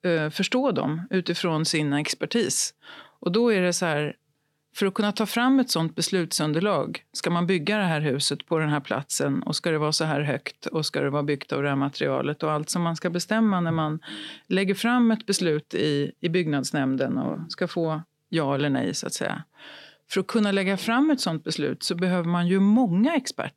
eh, förstå dem, utifrån sin expertis. Och då är det så här, för att kunna ta fram ett sådant beslutsunderlag, ska man bygga det här huset på den här platsen? Och ska det vara så här högt? Och ska det vara byggt av det här materialet? Och allt som man ska bestämma när man lägger fram ett beslut i, i byggnadsnämnden och ska få ja eller nej, så att säga. För att kunna lägga fram ett sådant beslut så behöver man ju många